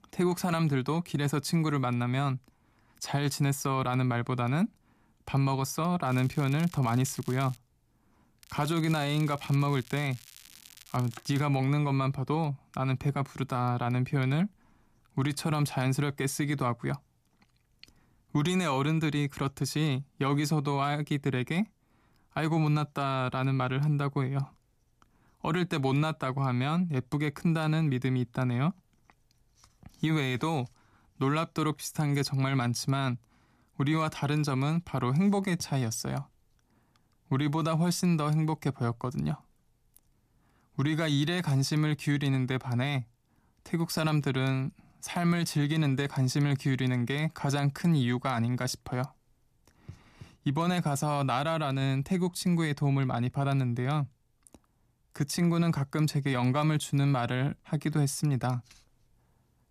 태국 사람들도 길에서 친구를 만나면 잘 지냈어 라는 말보다는 밥 먹었어 라는 표현을 더 많이 쓰고요 가족이나 애인과 밥 먹을 때 아, 네가 먹는 것만 봐도 나는 배가 부르다 라는 표현을 우리처럼 자연스럽게 쓰기도 하고요 우리네 어른들이 그렇듯이 여기서도 아기들에게 아이고 못났다 라는 말을 한다고 해요 어릴 때 못났다고 하면 예쁘게 큰다는 믿음이 있다네요 이외에도 놀랍도록 비슷한 게 정말 많지만 우리와 다른 점은 바로 행복의 차이였어요. 우리보다 훨씬 더 행복해 보였거든요. 우리가 일에 관심을 기울이는데 반해, 태국 사람들은 삶을 즐기는데 관심을 기울이는 게 가장 큰 이유가 아닌가 싶어요. 이번에 가서 나라라는 태국 친구의 도움을 많이 받았는데요. 그 친구는 가끔 제게 영감을 주는 말을 하기도 했습니다.